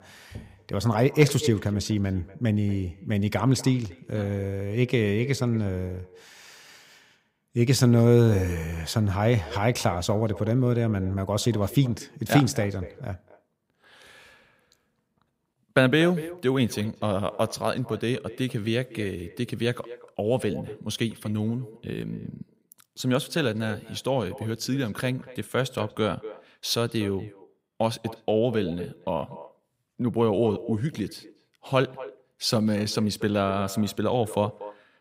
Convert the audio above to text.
det var sådan ret eksklusivt, kan man sige, men, men i, men i gammel stil. Ja. Æh, ikke, ikke sådan... Øh, ikke sådan noget øh, sådan high, high class over det på den måde der, men man kan også se, at det var fint, et fint ja. stadion. Ja. Banabeo, det er jo en ting at, at, træde ind på det, og det kan, virke, det kan virke overvældende måske for nogen. Som jeg også fortæller at den her historie, vi hørte tidligere omkring det første opgør, så er det jo også et overvældende og nu bruger jeg ordet uhyggeligt hold, som, som, I, spiller, som I spiller over for.